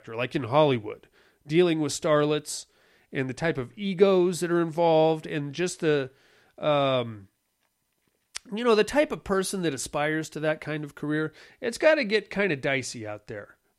like in Hollywood, dealing with starlets and the type of egos that are involved and just the um you know, the type of person that aspires to that kind of career—it's got to get kind of dicey out there